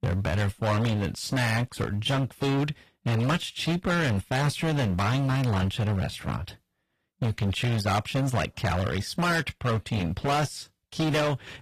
They're better for me than snacks or junk food and much cheaper and faster than buying my lunch at a restaurant. You can choose options like Calorie Smart, Protein Plus keto